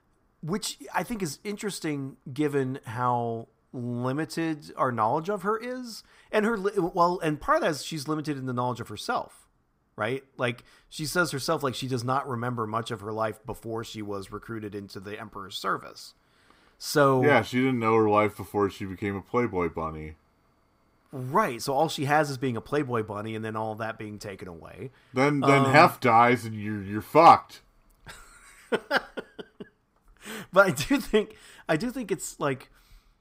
which I think is interesting given how. Limited our knowledge of her is, and her well, and part of that Is she's limited in the knowledge of herself, right? Like she says herself, like she does not remember much of her life before she was recruited into the emperor's service. So yeah, she didn't know her life before she became a Playboy Bunny, right? So all she has is being a Playboy Bunny, and then all that being taken away. Then then um, half dies, and you you're fucked. but I do think I do think it's like.